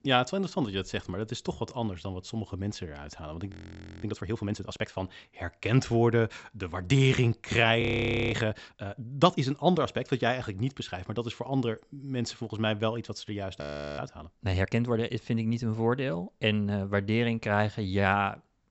Ja, het is wel interessant dat je dat zegt... maar dat is toch wat anders dan wat sommige mensen eruit halen. Want ik denk dat voor heel veel mensen het aspect van herkend worden... de waardering krijgen, uh, dat is een ander aspect... wat jij eigenlijk niet beschrijft. Maar dat is voor andere mensen volgens mij wel iets wat ze er juist uithalen. Nee, herkend worden vind ik niet een voordeel. En uh, waardering krijgen, ja...